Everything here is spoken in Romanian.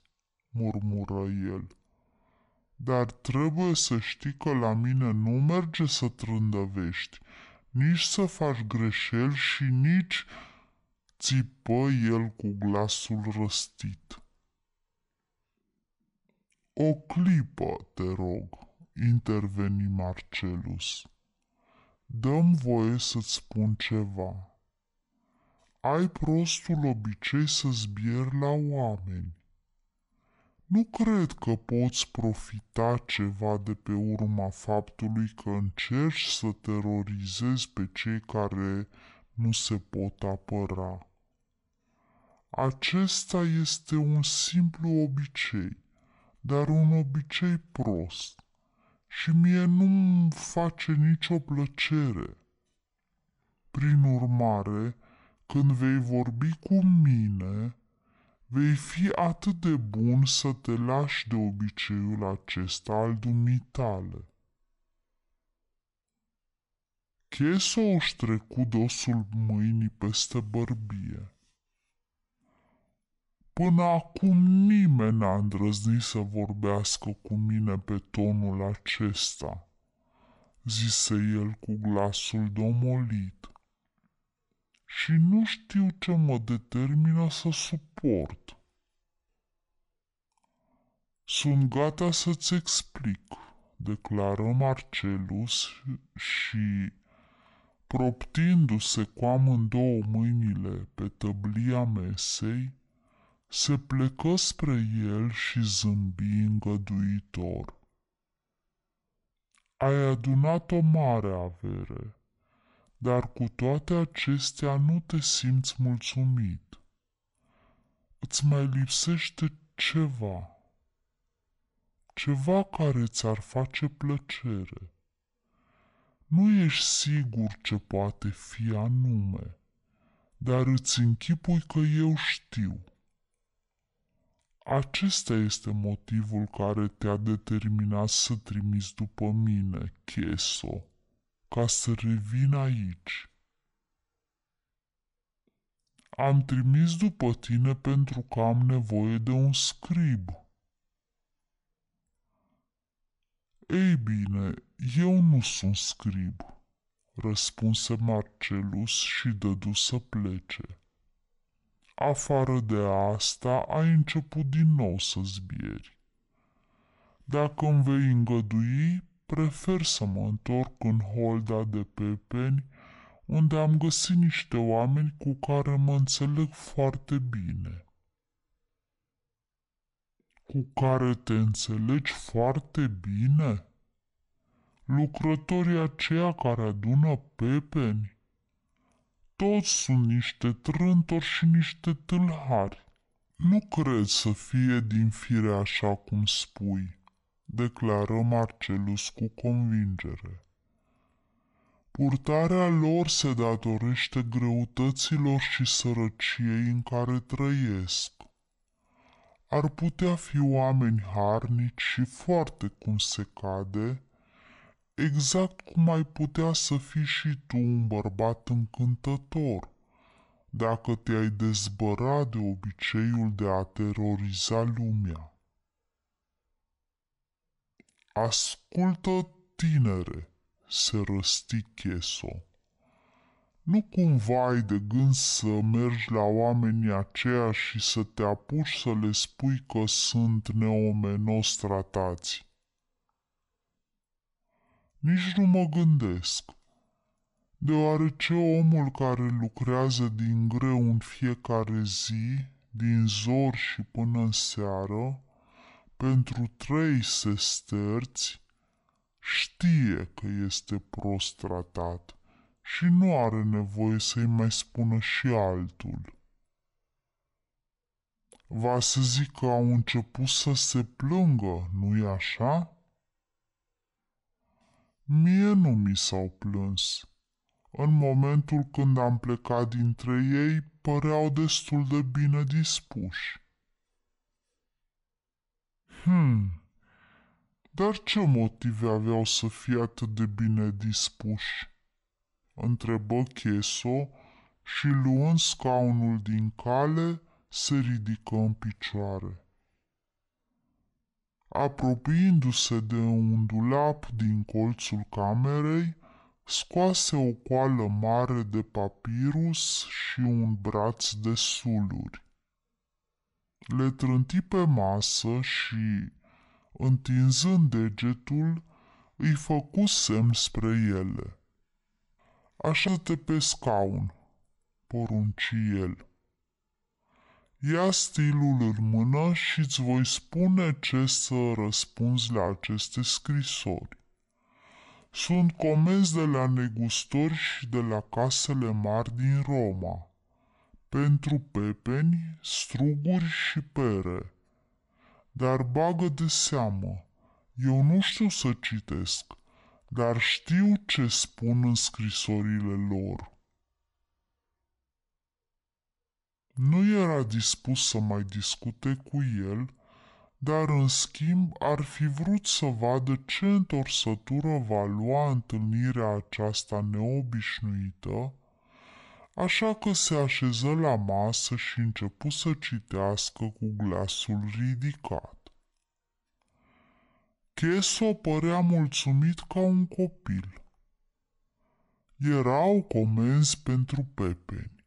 murmură el. Dar trebuie să știi că la mine nu merge să trândăvești, nici să faci greșeli și nici țipă el cu glasul răstit. O clipă, te rog, interveni Marcelus. Dăm voie să-ți spun ceva. Ai prostul obicei să zbier la oameni. Nu cred că poți profita ceva de pe urma faptului că încerci să terorizezi pe cei care nu se pot apăra. Acesta este un simplu obicei, dar un obicei prost și mie nu mi face nicio plăcere. Prin urmare, când vei vorbi cu mine, vei fi atât de bun să te lași de obiceiul acesta al dumitale. Cheso își trecut dosul mâinii peste bărbie. Până acum nimeni n-a îndrăznit să vorbească cu mine pe tonul acesta, zise el cu glasul domolit. Și nu știu ce mă determină să suport. Sunt gata să-ți explic, declară Marcelus și, proptindu-se cu amândouă mâinile pe tăblia mesei, se plecă spre el și zâmbi îngăduitor. Ai adunat o mare avere, dar cu toate acestea nu te simți mulțumit. Îți mai lipsește ceva, ceva care ți-ar face plăcere. Nu ești sigur ce poate fi anume, dar îți închipui că eu știu. Acesta este motivul care te-a determinat să trimiți după mine, Cheso, ca să revin aici. Am trimis după tine pentru că am nevoie de un scrib. Ei bine, eu nu sunt scrib, răspunse Marcelus și dădu să plece. Afară de asta, ai început din nou să zbieri. Dacă îmi vei îngădui, prefer să mă întorc în holda de pepeni, unde am găsit niște oameni cu care mă înțeleg foarte bine. Cu care te înțelegi foarte bine? Lucrătorii aceia care adună pepeni? Toți sunt niște trântori și niște tâlhari. Nu cred să fie din fire așa cum spui, declară Marcelus cu convingere. Purtarea lor se datorește greutăților și sărăciei în care trăiesc. Ar putea fi oameni harnici și foarte cum se cade, exact cum ai putea să fii și tu un bărbat încântător, dacă te-ai dezbăra de obiceiul de a teroriza lumea. Ascultă, tinere, se răsti Cheso. Nu cumva ai de gând să mergi la oamenii aceia și să te apuci să le spui că sunt neomenos tratați. Nici nu mă gândesc, deoarece omul care lucrează din greu în fiecare zi, din zor și până în seară, pentru trei sesterți, știe că este prostratat și nu are nevoie să-i mai spună și altul. Va să zic că au început să se plângă, nu-i așa? Mie nu mi s-au plâns. În momentul când am plecat dintre ei, păreau destul de bine dispuși. Hmm, dar ce motive aveau să fie atât de bine dispuși? Întrebă Cheso și luând scaunul din cale, se ridică în picioare. Apropiindu-se de un dulap din colțul camerei, scoase o coală mare de papirus și un braț de suluri. Le trânti pe masă și, întinzând degetul, îi făcu semn spre ele. Așa te pe scaun, porunci el. Ia stilul în mână și îți voi spune ce să răspunzi la aceste scrisori. Sunt comenzi de la negustori și de la casele mari din Roma, pentru pepeni, struguri și pere. Dar bagă de seamă, eu nu știu să citesc, dar știu ce spun în scrisorile lor. Nu era dispus să mai discute cu el, dar în schimb ar fi vrut să vadă ce întorsătură va lua întâlnirea aceasta neobișnuită, așa că se așeză la masă și începu să citească cu glasul ridicat. Cheso părea mulțumit ca un copil. Erau comenzi pentru